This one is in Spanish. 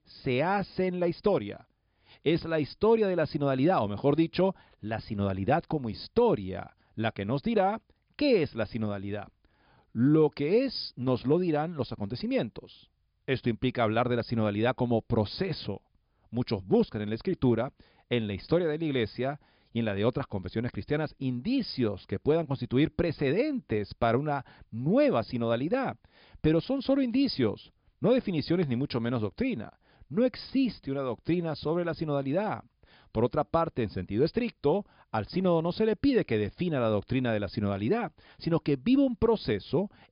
se hace en la historia. Es la historia de la sinodalidad, o mejor dicho, la sinodalidad como historia, la que nos dirá qué es la sinodalidad. Lo que es, nos lo dirán los acontecimientos. Esto implica hablar de la sinodalidad como proceso. Muchos buscan en la escritura, en la historia de la iglesia, y en la de otras confesiones cristianas, indicios que puedan constituir precedentes para una nueva sinodalidad. Pero son solo indicios, no definiciones ni mucho menos doctrina. No existe una doctrina sobre la sinodalidad. Por otra parte, en sentido estricto, al Sínodo no se le pide que defina la doctrina de la sinodalidad, sino que viva un proceso